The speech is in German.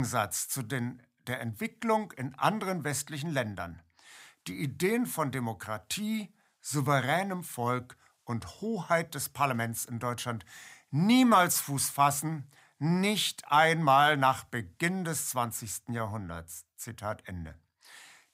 zu den der Entwicklung in anderen westlichen Ländern die Ideen von Demokratie, souveränem Volk und Hoheit des Parlaments in Deutschland niemals Fuß fassen, nicht einmal nach Beginn des 20. Jahrhunderts, Zitat Ende.